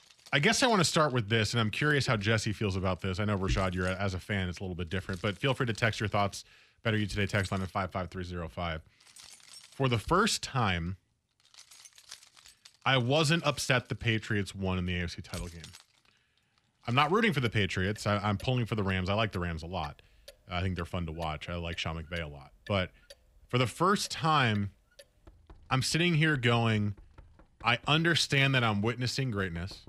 I guess I want to start with this and I'm curious how Jesse feels about this. I know Rashad you're as a fan it's a little bit different but feel free to text your thoughts better you today text line at five five three zero five for the first time, I wasn't upset the Patriots won in the AFC title game. I'm not rooting for the Patriots. I, I'm pulling for the Rams. I like the Rams a lot. I think they're fun to watch. I like Sean McVay a lot. But for the first time, I'm sitting here going, I understand that I'm witnessing greatness.